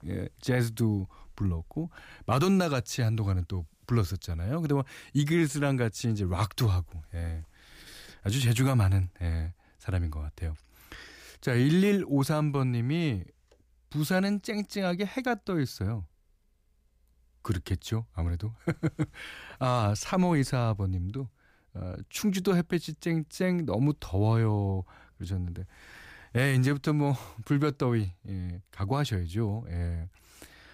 재즈도 불렀고 마돈나같이 한동안은 또 불렀었잖아요 그데안 이글스랑 같이 이제락도하고 예. 아주 재주가 많은 예, 사람인 것 같아요. 자, 1153번님이 부산은 쨍쨍하게 해가 떠 있어요. 그렇겠죠, 아무래도. 아, 3524번님도 충주도 햇빛이 쨍쨍, 너무 더워요. 그러셨는데, 예, 이제부터 뭐, 불볕 더위, 예, 각오하셔야죠. 예.